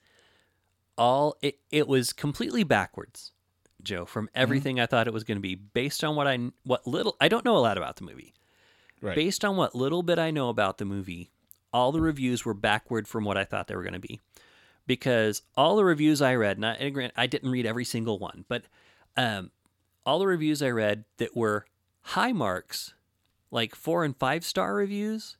all it it was completely backwards, Joe. From everything mm-hmm. I thought it was going to be based on what I what little I don't know a lot about the movie. Right. Based on what little bit I know about the movie. All the reviews were backward from what I thought they were going to be. Because all the reviews I read, and I, and I didn't read every single one, but um, all the reviews I read that were high marks, like four and five star reviews,